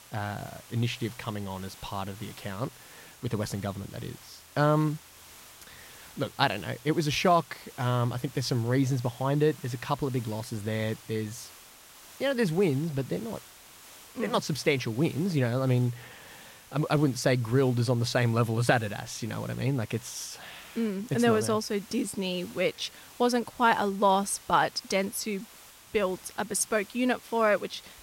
initiative coming on as part of the account with the Western government, that is. Um, look, I don't know. It was a shock. Um, I think there's some reasons behind it. There's a couple of big losses there. There's, you know, there's wins, but they're not, they're mm. not substantial wins. You know, I mean, I wouldn't say Grilled is on the same level as Adidas. You know what I mean? Like it's. Mm. it's and there was there. also Disney, which wasn't quite a loss, but Dentsu built a bespoke unit for it which